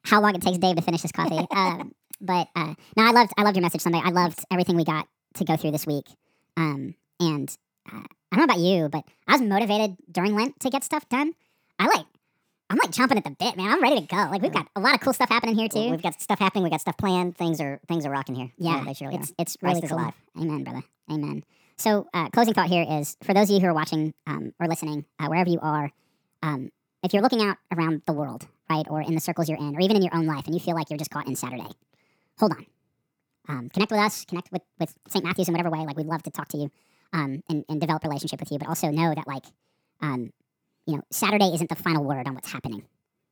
how long it takes dave to finish his coffee uh, but uh now i loved i loved your message sunday i loved Thanks. everything we got to go through this week um and uh, i don't know about you but I was motivated during Lent to get stuff done. I like, I'm like chomping at the bit, man. I'm ready to go. Like we've got a lot of cool stuff happening here too. We've got stuff happening. We have got stuff planned. Things are things are rocking here. Yeah, yeah they surely it's, are. It's really Christ cool. is alive. Amen, brother. Amen. So, uh, closing thought here is for those of you who are watching um, or listening, uh, wherever you are, um, if you're looking out around the world. Right or in the circles you're in, or even in your own life, and you feel like you're just caught in Saturday. Hold on. Um, connect with us. Connect with with St. Matthew's in whatever way. Like we'd love to talk to you, um, and and develop relationship with you. But also know that like, um, you know, Saturday isn't the final word on what's happening.